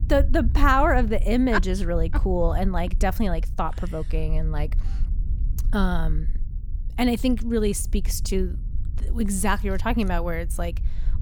the the power of the image is really cool and like definitely like thought provoking and like um and i think really speaks to exactly what we're talking about where it's like